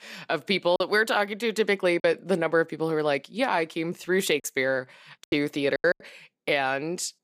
of people that we're talking to typically, but the number of people who are like, Yeah, I came through Shakespeare to theater, and